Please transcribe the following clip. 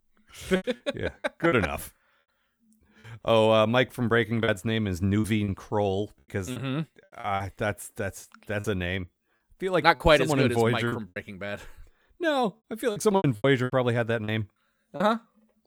yeah, good enough. Oh, uh, Mike from Breaking Bad's name is Nuveen Kroll because mm-hmm. uh, that's that's that's a name. I feel like not quite someone as, good in Voyager... as Mike from Breaking Bad. No, I feel like someone in Voyager probably had that name. Uh huh.